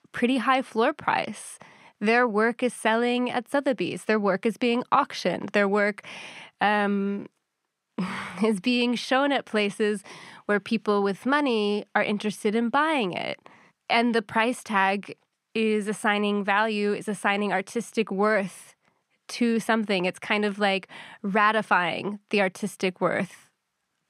pretty high floor price their work is selling at sotheby's their work is being auctioned their work um, is being shown at places where people with money are interested in buying it. And the price tag is assigning value, is assigning artistic worth to something. It's kind of like ratifying the artistic worth